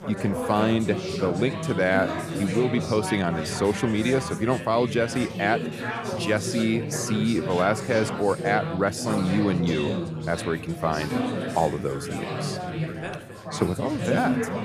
You can find the link to that. He will be posting on his social media. So if you don't follow Jesse at Jesse C. Velasquez or at Wrestling You that's where you can find all of those links. So with all of that